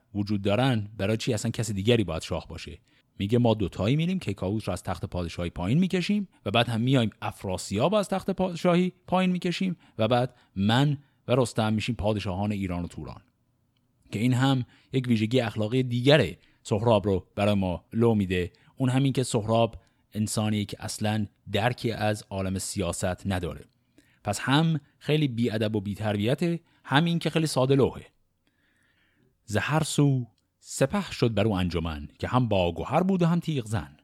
وجود دارن برای چی اصلا کسی دیگری باید شاه باشه میگه ما دوتایی تایی میریم که کاووس را از تخت پادشاهی پایین میکشیم و بعد هم میایم افراسیاب از تخت پادشاهی پایین میکشیم و بعد من و رستم میشیم پادشاهان ایران و توران که این هم یک ویژگی اخلاقی دیگره سهراب رو برای ما لو میده اون همین که سهراب انسانی که اصلا درکی از عالم سیاست نداره پس هم خیلی بی ادب و بی تربیت همین که خیلی ساده لوحه زهر سو سپه شد بر او انجمن که هم با گوهر بود و هم تیغ زن